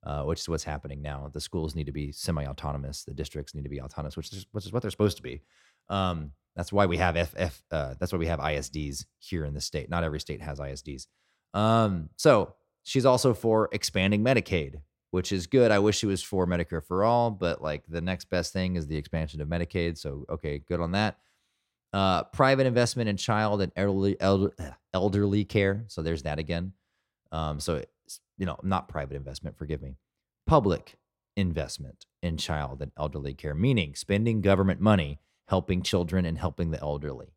which is what's happening now. The schools need to be semi-autonomous. The districts need to be autonomous, which is, which is what they're supposed to be. Um, that's why we have FF. Uh, that's why we have ISDs here in the state. Not every state has ISDs. Um, so. She's also for expanding Medicaid, which is good. I wish she was for Medicare for all, but like the next best thing is the expansion of Medicaid. So, okay, good on that. Uh, private investment in child and elderly, elder, elderly care. So, there's that again. Um, so, it's, you know, not private investment, forgive me. Public investment in child and elderly care, meaning spending government money helping children and helping the elderly.